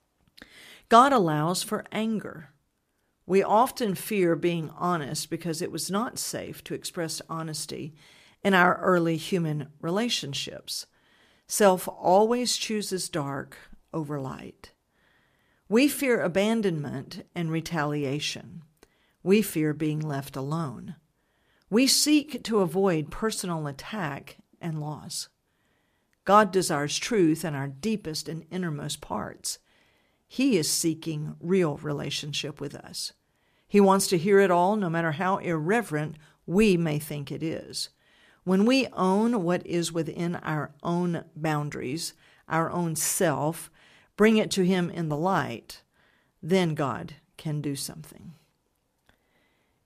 God allows for anger. We often fear being honest because it was not safe to express honesty in our early human relationships. Self always chooses dark over light. We fear abandonment and retaliation. We fear being left alone. We seek to avoid personal attack and loss. God desires truth in our deepest and innermost parts. He is seeking real relationship with us. He wants to hear it all, no matter how irreverent we may think it is. When we own what is within our own boundaries, our own self, Bring it to him in the light, then God can do something.